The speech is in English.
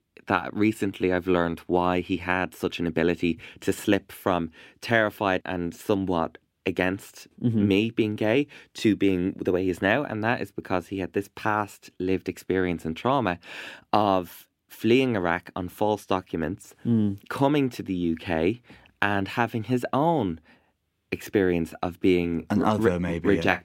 that recently I've learned why he had such an ability to slip from terrified and somewhat against mm-hmm. me being gay to being the way he is now. And that is because he had this past lived experience and trauma of fleeing Iraq on false documents, mm. coming to the UK, and having his own. Experience of being re- maybe.